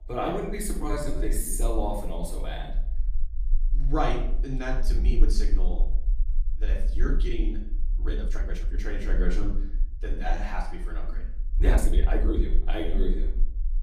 but yeah. I wouldn't be surprised if they sell off and also add. Right. And that to me would signal that if you're getting rid of Trent Grisham, if you're trading Trent Grisham, then that has to be for an upgrade. It has to be. I agree with you. I agree with you.